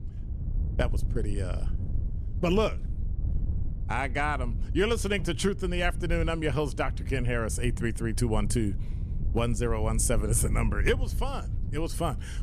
that was pretty uh but look i got him. you're listening to truth in the afternoon i'm your host dr ken harris 833-212-1017 is the number it was fun it was fun